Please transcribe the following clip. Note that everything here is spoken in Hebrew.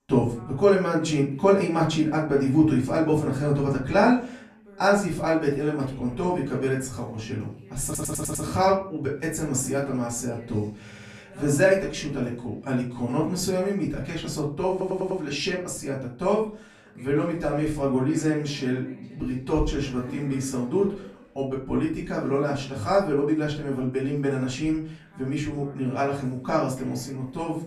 טוב וכל אימת שידאג באדיבות הוא יפעל באופן אחר לטובת הכלל אז יפעל בעת אלה מתכונתו ויקבל את שכרו שלו. השכר הוא בעצם עשיית המעשה הטוב. וזה ההתעקשות על עקרונות מסוימים, להתעקש לעשות טוב לשם עשיית הטוב, ולא מטעמי פרגוליזם של בריתות של שבטים בהישרדות, או בפוליטיקה, ולא להשטחה, ולא בגלל שאתם מבלבלים בין אנשים ומישהו נראה לכם מוכר, אז אתם עושים לו טוב,